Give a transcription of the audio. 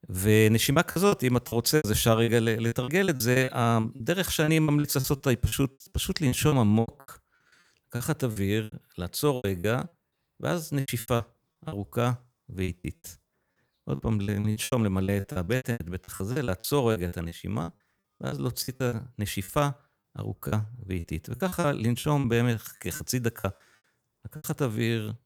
ונשימה כזאת, אם אתה רוצה, אז אפשר רגע לתרגל את זה, הדרך שאני ממליץ לעשות אותה היא פשוט לנשום עמוק, לקחת אוויר, לעצור רגע, ואז נשיפה ארוכה ואיטית. עוד פעם, לנשום, למלא את הבטן, את בית החזה, לעצור רגע את הנשימה, ואז להוציא את הנשיפה ארוכה ואיטית. וככה לנשום בערך כחצי דקה. לקחת אוויר